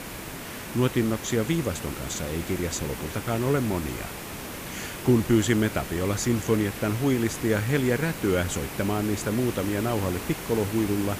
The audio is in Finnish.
Nuotinnoksia viivaston kanssa ei kirjassa lopultakaan ole monia. Kun pyysimme Tapiola Sinfoniettan huilistia Helja Rätyä soittamaan niistä muutamia nauhalle pikkolohuilulla,